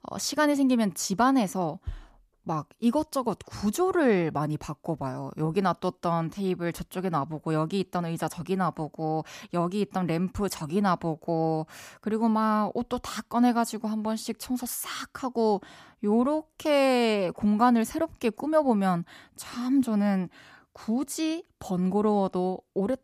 어, 시간이 생기면 집안에서. 막 이것저것 구조를 많이 바꿔봐요. 여기 놔뒀던 테이블 저쪽에 놔보고, 여기 있던 의자 저기 놔보고, 여기 있던 램프 저기 놔보고, 그리고 막 옷도 다 꺼내가지고 한 번씩 청소 싹 하고, 요렇게 공간을 새롭게 꾸며보면 참 저는 굳이 번거로워도